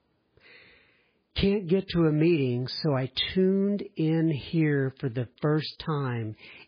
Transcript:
Can't get to a meeting, so I tuned in here for the first time